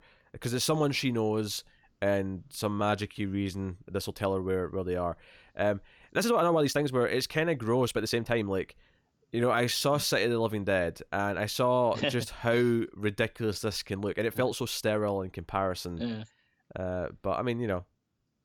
because it's someone she knows, and some magic-y reason this will tell her where where they are. Um, this is another One of these things where it's kind of gross, but at the same time, like. You know, I saw City of the Living Dead and I saw just how ridiculous this can look. And it felt yeah. so sterile in comparison. Yeah. Uh, but, I mean, you know,